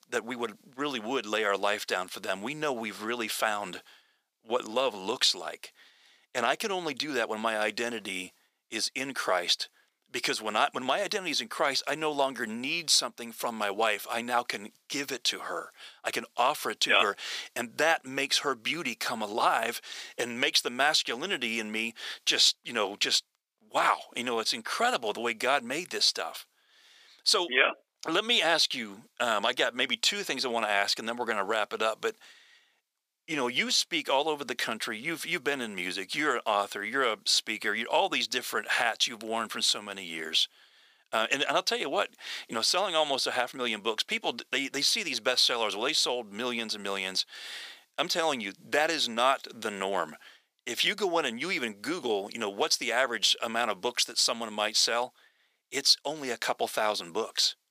that we would really would lay our life down for them we know we've really found what love looks like and i can only do that when my identity is in christ because when I when my identity is in Christ I no longer need something from my wife I now can give it to her I can offer it to yeah. her and that makes her beauty come alive and makes the masculinity in me just you know just wow you know it's incredible the way God made this stuff so yeah let me ask you um I got maybe two things I want to ask and then we're going to wrap it up but you know, you speak all over the country. You've you've been in music. You're an author. You're a speaker. You all these different hats you've worn for so many years, uh, and, and I'll tell you what. You know, selling almost a half million books. People they they see these bestsellers. Well, they sold millions and millions. I'm telling you, that is not the norm. If you go in and you even Google, you know, what's the average amount of books that someone might sell? It's only a couple thousand books.